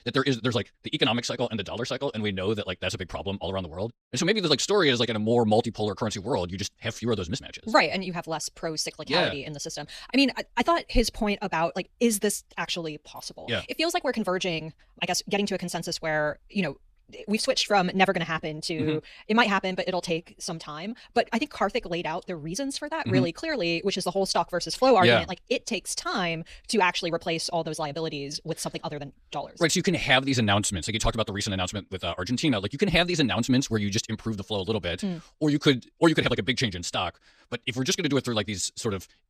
That there is, there's like the economic cycle and the dollar cycle, and we know that like that's a big problem all around the world. And so maybe the like story is like in a more multipolar currency world, you just have fewer of those mismatches, right? And you have less pro cyclicality yeah. in the system. I mean, I, I thought his point about like is this actually possible? Yeah, it feels like we're converging. I guess getting to a consensus where you know. We've switched from never going to happen to mm-hmm. it might happen, but it'll take some time. But I think Karthik laid out the reasons for that mm-hmm. really clearly, which is the whole stock versus flow argument. Yeah. Like it takes time to actually replace all those liabilities with something other than dollars. Right. So you can have these announcements. Like you talked about the recent announcement with uh, Argentina. Like you can have these announcements where you just improve the flow a little bit. Mm. Or you could, or you could have like a big change in stock, but if we're just going to do it through like these sort of